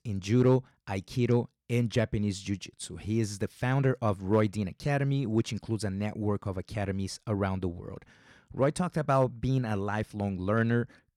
in Judo, Aikido, and Japanese Jiu Jitsu. He is the founder of Roy Dean Academy, which includes a network of academies around the world. Roy talked about being a lifelong learner,